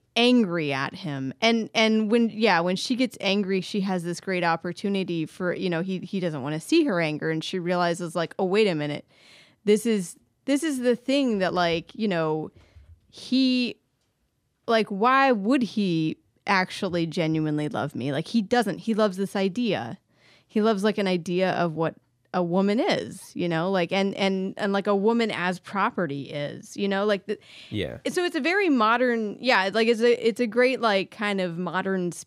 angry at him and and when yeah when she gets angry she has this great opportunity for you know he he doesn't want to see her anger and she realizes like oh wait a minute this is this is the thing that like you know he like why would he actually genuinely love me like he doesn't he loves this idea he loves like an idea of what a woman is, you know, like and and and like a woman as property is, you know, like the, yeah. So it's a very modern, yeah, like it's a it's a great like kind of modern